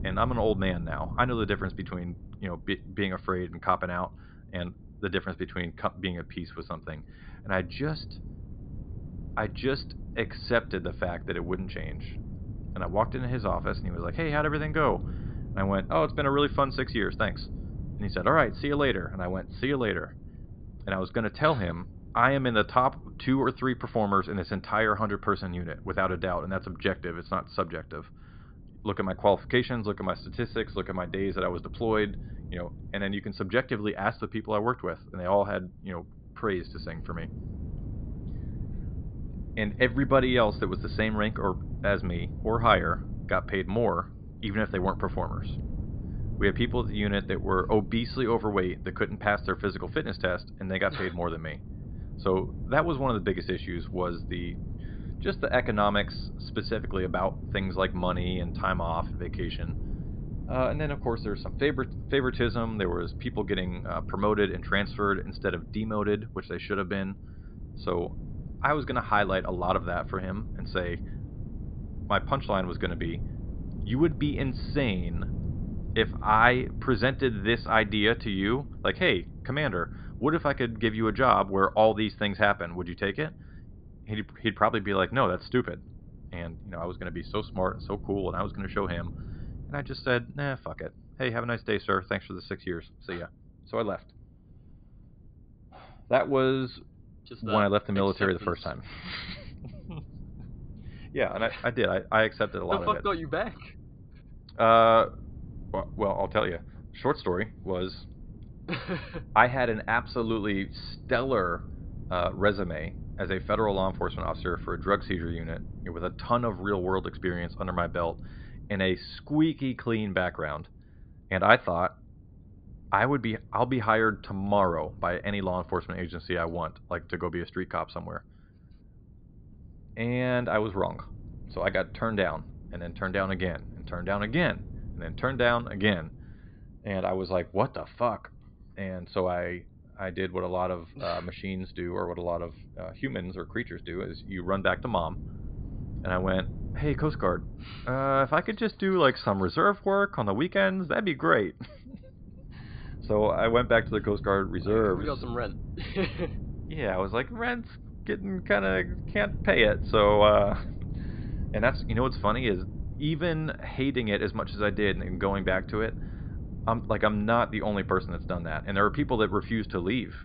and I'm an old man now. I know the difference between you know be, being afraid and copping out, and the difference between co- being at peace with something. And I just, I just accepted the fact that it wouldn't change. And I walked into his office, and he was like, "Hey, how'd everything go?" And I went, "Oh, it's been a really fun six years. Thanks." And he said, "All right, see you later." And I went, "See you later." And I was going to tell him, "I am in the top two or three performers in this entire hundred-person unit, without a doubt, and that's objective. It's not subjective." look at my qualifications look at my statistics look at my days that i was deployed you know and then you can subjectively ask the people i worked with and they all had you know praise to sing for me and everybody else that was the same rank or as me or higher got paid more even if they weren't performers we had people at the unit that were obesely overweight that couldn't pass their physical fitness test and they got paid more than me so that was one of the biggest issues was the just the economics specifically about things like money and time off and vacation uh, and then of course there's some favorit- favoritism there was people getting uh, promoted and transferred instead of demoted which they should have been so i was going to highlight a lot of that for him and say my punchline was going to be you would be insane if i presented this idea to you like hey commander what if i could give you a job where all these things happen would you take it He'd, he'd probably be like no that's stupid and you know i was going to be so smart and so cool and i was going to show him and i just said nah fuck it hey have a nice day sir thanks for the six years See ya. so i left that was just when i left the military acceptance. the first time yeah and i, I did I, I accepted a lot of the fuck of it. got you back uh well, well i'll tell you short story was i had an absolutely stellar uh, resume as a federal law enforcement officer for a drug seizure unit with a ton of real world experience under my belt and a squeaky clean background and I thought I would be I'll be hired tomorrow by any law enforcement agency I want like to go be a street cop somewhere and I was wrong so I got turned down and then turned down again and turned down again and then turned down again and I was like what the fuck and so I I did what a lot of uh, machines do, or what a lot of uh, humans or creatures do: is you run back to mom. And I went, "Hey Coast Guard, uh, if I could just do like some reserve work on the weekends, that'd be great." so I went back to the Coast Guard Reserve. Hey, we got some rent. yeah, I was like, rent's getting kind of can't pay it. So, uh, and that's you know what's funny is even hating it as much as I did, and going back to it. I'm, like I'm not the only person that's done that and there are people that refuse to leave